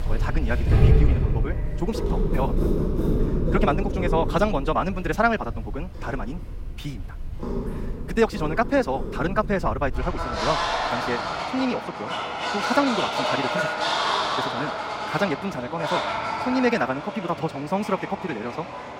저의 작은 이야기들의 귀 기울이는 방법을 조금씩 더 배워갑니다. 그렇게 만든 곡 중에서 가장 먼저 많은 분들의 사랑을 받았던 곡은 다름 아닌 비입니다. 그때 역시 저는 카페에서, 다른 카페에서 아르바이트를 하고 있었는데요. 그 당시에 손님이 없었고요. 또 사장님도 마침 자리를 비우셨습니다. 그래서 저는 가장 예쁜 잔을 꺼내서 손님에게 나가는 커피보다 더 정성스럽게 커피를 내려서